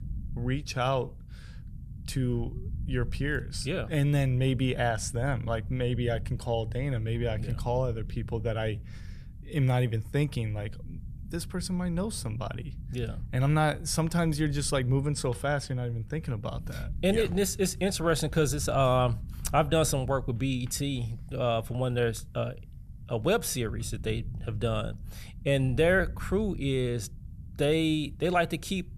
reach out to your peers yeah. and then maybe ask them like maybe i can call dana maybe i can yeah. call other people that i am not even thinking like this person might know somebody yeah and i'm not sometimes you're just like moving so fast you're not even thinking about that and yeah. it, it's, it's interesting because it's um i've done some work with bet uh, for when there's a, a web series that they have done and their crew is they they like to keep